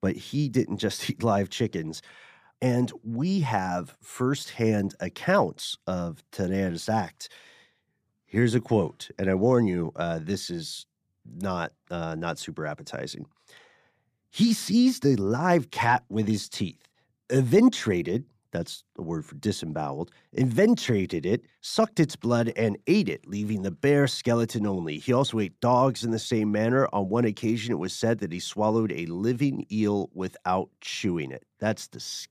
But he didn't just eat live chickens, and we have firsthand accounts of Terer's act. Here's a quote, and I warn you, uh, this is not uh, not super appetizing. He seized a live cat with his teeth, eventrated, That's. The word for disemboweled, inventrated it, sucked its blood and ate it, leaving the bare skeleton only. He also ate dogs in the same manner. On one occasion, it was said that he swallowed a living eel without chewing it. That's